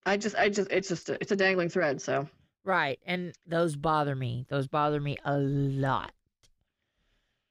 i, I, just, I just it's just a, it's a dangling thread so right and those bother me those bother me a lot